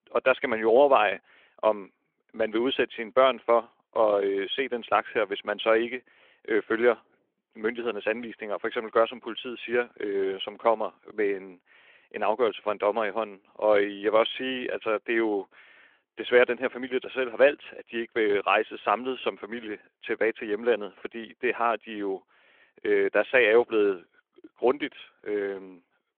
og der skal man jo overveje, om man vil udsætte sine børn for og øh, se den slags her hvis man så ikke øh, følger myndighedernes anvisninger for eksempel gør som politiet siger øh, som kommer med en, en afgørelse fra en dommer i hånden og jeg vil også sige altså det er jo desværre den her familie der selv har valgt at de ikke vil rejse samlet som familie tilbage til hjemlandet fordi det har de jo øh, der sag er jo blevet grundigt